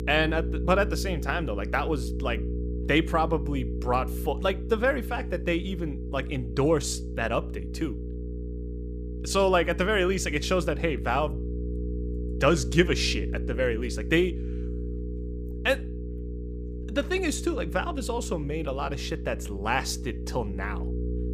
and at the, but at the same time though like that was like they probably brought full like the very fact that they even like endorsed that update too so like at the very least like it shows that hey valve does give a shit at the very least like they and the thing is too like valve has also made a lot of shit that's lasted till now